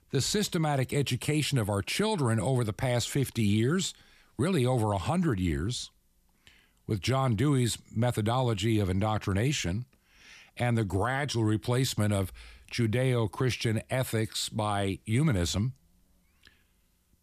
the systematic education of our children over the past 50 years, really over 100 years, with John Dewey's methodology of indoctrination and the gradual replacement of Judeo Christian ethics by humanism,